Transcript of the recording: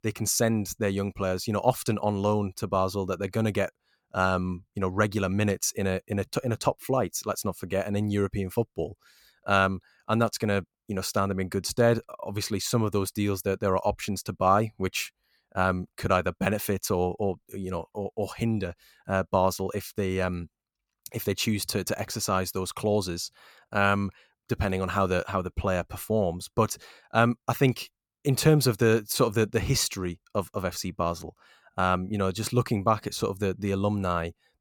they can send their young players, you know, often on loan to Basel, that they're gonna get. Um, you know, regular minutes in a in a in a top flight. Let's not forget, and in European football, um, and that's going to you know stand them in good stead. Obviously, some of those deals that there, there are options to buy, which um, could either benefit or, or you know or, or hinder uh, Basel if they um, if they choose to, to exercise those clauses, um, depending on how the how the player performs. But um, I think in terms of the sort of the, the history of, of FC Basel. Um, you know, just looking back at sort of the, the alumni